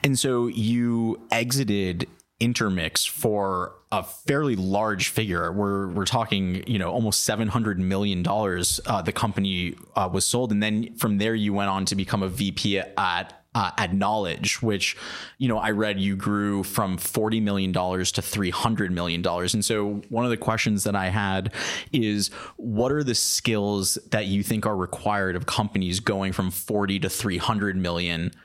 And so you exited Intermix for fairly large figure we're, we're talking you know almost 700 million dollars uh, the company uh, was sold and then from there you went on to become a VP at, at, uh, at knowledge which you know I read you grew from 40 million dollars to 300 million dollars and so one of the questions that I had is what are the skills that you think are required of companies going from 40 to 300 million?